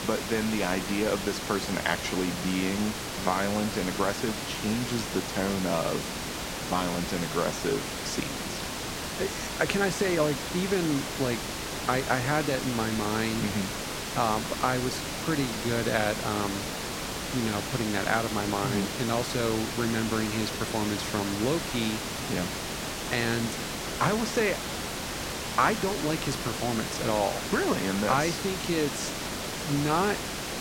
but then the idea of this person actually being violent and aggressive changes the tone of violent and aggressive scenes I, I, can i say like even like i i had that in my mind mm-hmm. uh i was pretty good at um you know, putting that out of my mind mm-hmm. and also remembering his performance from Loki. Yeah. And I will say I don't like his performance at all. Really? And this. I think it's not